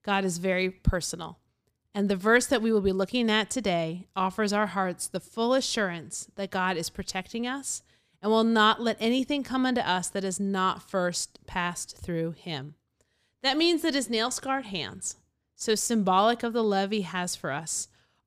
God is very personal, and the verse that we will be looking at today offers our hearts the full assurance that God is protecting us and will not let anything come unto us that is not first passed through Him. That means that His nail scarred hands so symbolic of the love he has for us